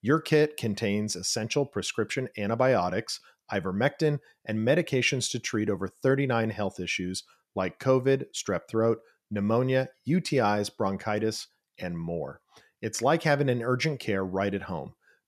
Your kit contains essential prescription antibiotics, ivermectin, and medications to treat over 39 health issues like COVID, strep throat, pneumonia, UTIs, bronchitis and more. It's like having an urgent care right at home.